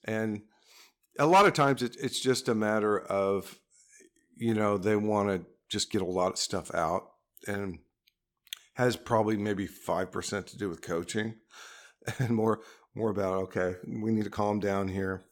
And a lot of times, it, it's just a matter of, you know, they want to just get a lot of stuff out. And has probably maybe five percent to do with coaching, and more, more about okay, we need to calm down here.